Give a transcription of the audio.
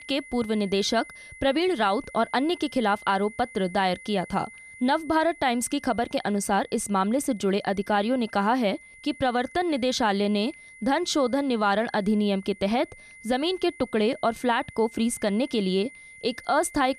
के पूर्व निदेशक प्रवीण राउत और अन्य के खिलाफ आरोप पत्र दायर किया था नव भारत टाइम्स की खबर के अनुसार इस मामले से जुड़े अधिकारियों ने कहा है कि प्रवर्तन निदेशालय ने धन शोधन निवारण अधिनियम के तहत जमीन के टुकड़े और फ्लैट को फ्रीज करने के लिए एक